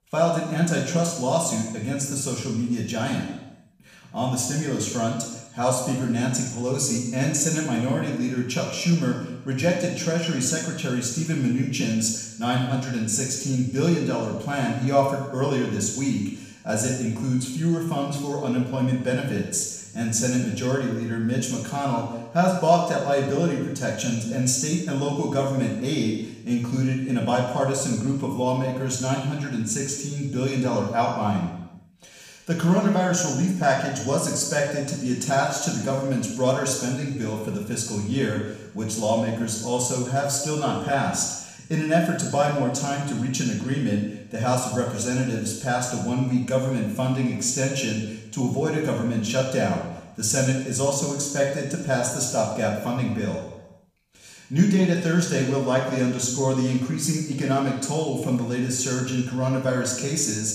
filed an antitrust lawsuit against the social media giant. On the stimulus front, House Speaker Nancy Pelosi and Senate minority leader Chuck Schumer rejected Treasury Secretary Steven Mnuchin's $916 billion plan he offered earlier this week as it includes fewer funds for unemployment benefits, and Senate majority leader Mitch McConnell has balked at liability protections and state and local government aid included in a bipartisan group of lawmakers $916 billion outline. The coronavirus relief package was expected to be attached to the government's broader spending bill for the fiscal year, which lawmakers also have still not passed. In an effort to buy more time to reach an agreement, the House of Representatives passed a one week government funding extension to avoid a government shutdown. The Senate is also expected to pass the stopgap funding bill. New data Thursday will likely underscore the increasing economic toll from the latest surge in coronavirus cases